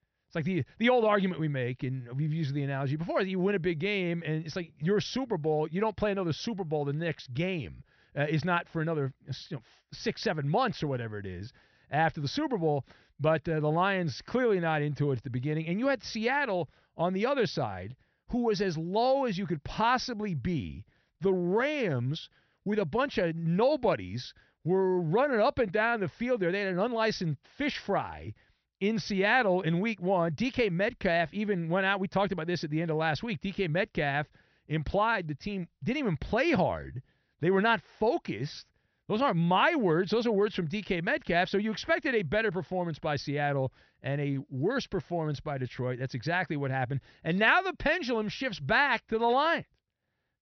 like the the old argument we make and we've used the analogy before that you win a big game and it's like your Super Bowl you don't play another Super Bowl the next game uh, is not for another you know, six seven months or whatever it is. After the Super Bowl, but uh, the Lions clearly not into it at the beginning. And you had Seattle on the other side, who was as low as you could possibly be. The Rams, with a bunch of nobodies, were running up and down the field there. They had an unlicensed fish fry in Seattle in week one. DK Metcalf even went out. We talked about this at the end of last week. DK Metcalf implied the team didn't even play hard, they were not focused. Those aren't my words. Those are words from DK Metcalf. So you expected a better performance by Seattle and a worse performance by Detroit. That's exactly what happened. And now the pendulum shifts back to the Lions